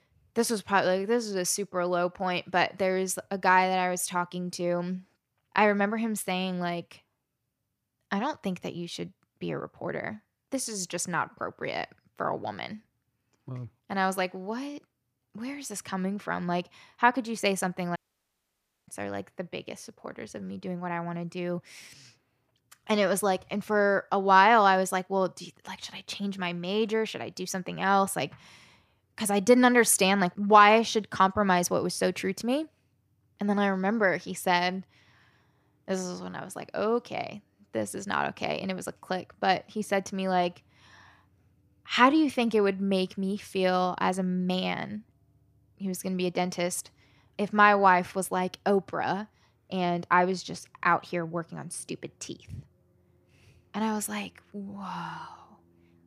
this was probably like, this was a super low point, but there's a guy that I was talking to. I remember him saying like I don't think that you should be a reporter. This is just not appropriate for a woman. Wow. And I was like, "What? Where is this coming from? Like, how could you say something like parents are like the biggest supporters of me doing what I want to do?" And it was like, and for a while I was like, "Well, do you, like should I change my major? Should I do something else?" Like because I didn't understand like why I should compromise what was so true to me. And then I remember he said, this is when i was like okay this is not okay and it was a click but he said to me like how do you think it would make me feel as a man he was going to be a dentist if my wife was like oprah and i was just out here working on stupid teeth and i was like whoa i